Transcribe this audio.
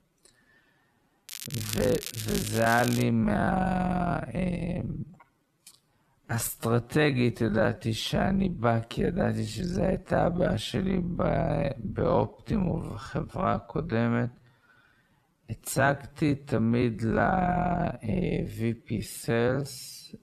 ו- וזה היה לי מה... אסטרטגית ידעתי שאני בא, כי ידעתי שזו הייתה הבעיה שלי ב- באופטימום, בחברה הקודמת. הצגתי תמיד ל-VP Sales